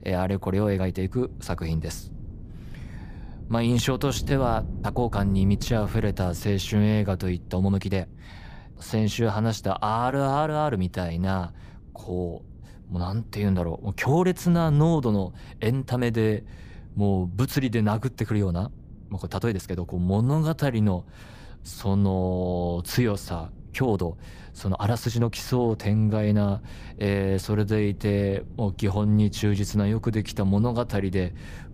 えー、あれこれを描いていく作品です。まあ印象としては多幸感に満ち溢れた青春映画といった趣向で、先週話した RRR みたいな、こう、何て言うんだろう。もう強烈な濃度のエンタメで、もう物理で殴ってくるような、もうこれ例えですけど、こう物語のその強さ、強度、そのあらすじの奇想天外な、えー、それでいて、基本に忠実なよくできた物語で